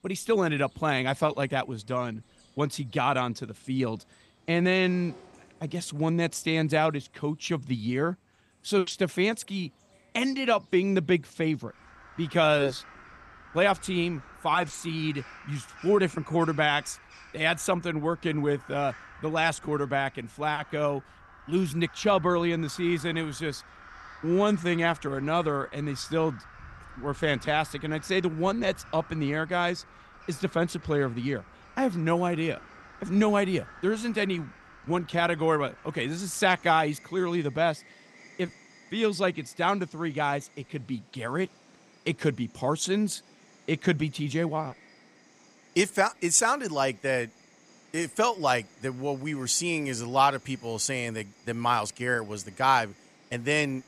but he still ended up playing. I felt like that was done once he got onto the field. And then, I guess one that stands out is Coach of the Year. So Stefanski ended up being the big favorite because. Playoff team, five seed, used four different quarterbacks. They had something working with uh, the last quarterback and Flacco, lose Nick Chubb early in the season. It was just one thing after another, and they still were fantastic. And I'd say the one that's up in the air, guys, is defensive player of the year. I have no idea. I have no idea. There isn't any one category, but okay, this is Sack guy. He's clearly the best. It feels like it's down to three guys. It could be Garrett, it could be Parsons. It could be T.J. Watt. It felt. It sounded like that. It felt like that. What we were seeing is a lot of people saying that, that Miles Garrett was the guy, and then,